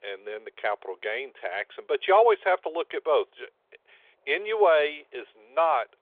and then the capital gain tax and but you always have to look at both. NUA is not